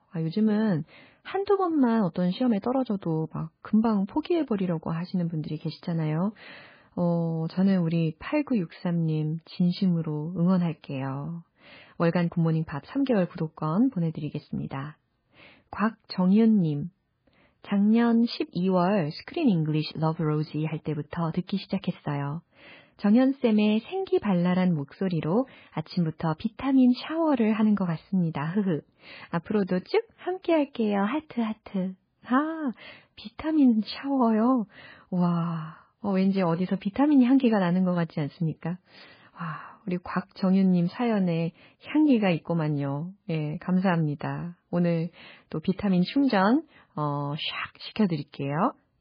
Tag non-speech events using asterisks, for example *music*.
아, 요즘은 한두 번만 어떤 시험에 떨어져도 막 금방 포기해버리려고 하시는 분들이 계시잖아요. 어, 저는 우리 8963님 진심으로 응원할게요. 월간 굿모닝 밥 3개월 구독권 보내드리겠습니다. 곽정윤님. 작년 12월 스크린 잉글리시 러브로지 할 때부터 듣기 시작했어요. 정현쌤의 생기발랄한 목소리로 아침부터 비타민 샤워를 하는 것 같습니다. 흐흐. *laughs* 앞으로도 쭉 함께 할게요. 하트, 하트. 아, 비타민 샤워요? 와, 어, 왠지 어디서 비타민 향기가 나는 것 같지 않습니까? 와, 우리 곽정윤님 사연에 향기가 있고만요 예, 감사합니다. 오늘 또 비타민 충전, 어, 샥! 시켜드릴게요.